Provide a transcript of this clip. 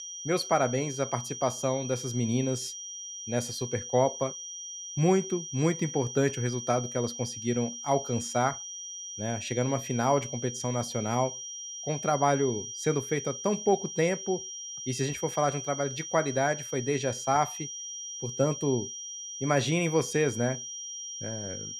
meus parabéns à participação dessas meninas nessa supercopa. Muito, muito importante o resultado que elas conseguiram alcançar, né? Chegando uma final de competição nacional com o um trabalho sendo feito há tão pouco tempo. E se a gente for falar de um trabalho de qualidade, foi desde a SAF. Portanto, imaginem vocês, né? É,